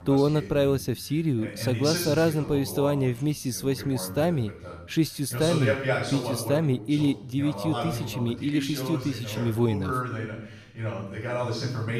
то он отправился в Сирию, согласно разным повествованиям, вместе с восьмистами, 600, 500 или девятью тысячами или шестью тысячами воинов.